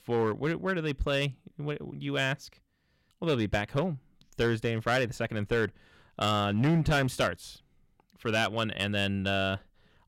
forward. Where, where do they play? you ask? Well, they'll be back home Thursday and Friday, the second and third. Uh, Noon time starts for that one, and then uh,